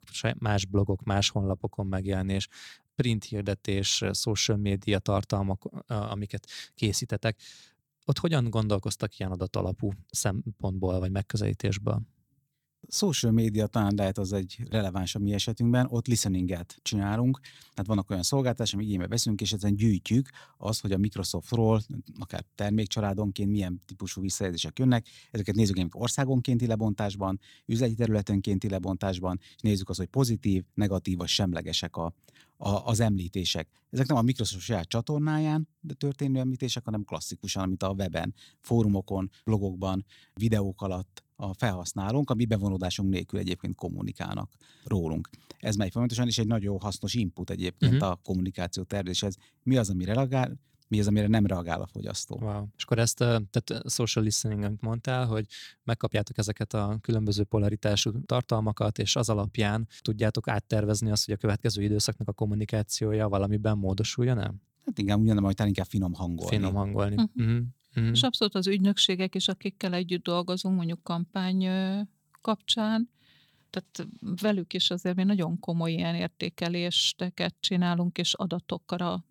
más blogok, más honlapokon megjelenés, print hirdetés, social média tartalmak, amiket készítetek. Ott hogyan gondolkoztak ilyen alapú szempontból, vagy megközelítésből? Social média talán az egy releváns a mi esetünkben, ott listeninget csinálunk. Tehát vannak olyan szolgáltatások, amit igénybe veszünk, és ezen gyűjtjük az, hogy a Microsoftról, akár termékcsaládonként milyen típusú visszajelzések jönnek. Ezeket nézzük én országonkénti lebontásban, üzleti területenkénti lebontásban, és nézzük azt, hogy pozitív, negatív vagy semlegesek a, a, az említések. Ezek nem a Microsoft saját csatornáján de történő említések, hanem klasszikusan, amit a weben, fórumokon, blogokban, videók alatt a felhasználónk, a mi bevonódásunk nélkül egyébként kommunikálnak rólunk. Ez megy folyamatosan, is egy nagyon hasznos input egyébként uh-huh. a kommunikáció Ez Mi az, amire reagál, mi az, amire nem reagál a fogyasztó? Wow. És akkor ezt a tehát social listening amit mondtál, hogy megkapjátok ezeket a különböző polaritású tartalmakat, és az alapján tudjátok áttervezni azt, hogy a következő időszaknak a kommunikációja valamiben módosuljon, nem? Hát igen, ugyanúgy, hogy te inkább finom hangolni. Finom hangolni. Uh-huh. Uh-huh. Mm-hmm. És abszolút az ügynökségek is, akikkel együtt dolgozunk mondjuk kampány kapcsán, tehát velük is azért mi nagyon komoly ilyen értékelésteket csinálunk, és adatokra